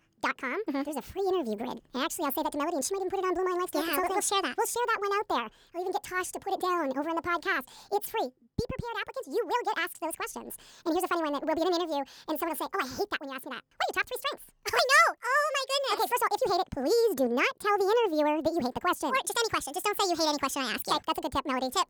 Dot com. Mm-hmm. There's a free interview grid. And actually, I'll say that to Melody, and she might even put it on Blue Mind Lifestyle. Yeah, Consulting. We'll, we'll share that. We'll share that one out there. I'll even get Tosh to put it down over in the podcast. It's free. Be prepared, applicants. You will get asked those questions. And here's a funny one that we'll be in an interview, and someone will say, Oh, I hate that when you ask me that. What are your top three strengths? Oh, I know. Oh, my goodness. Okay, first of all, if you hate it, please do not tell the interviewer that you hate the question. Or just any question. Just don't say you hate any question I ask you. Okay, that's a good tip, Melody. Tip,